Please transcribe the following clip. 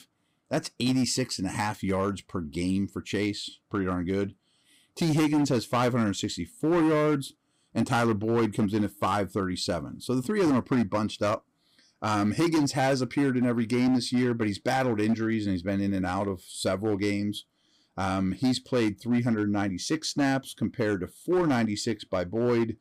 That's 86 and a half yards per game for Chase, pretty darn good. T. Higgins has 564 yards and Tyler Boyd comes in at 537. So the three of them are pretty bunched up. Um, Higgins has appeared in every game this year, but he's battled injuries and he's been in and out of several games. Um, he's played 396 snaps compared to 496 by Boyd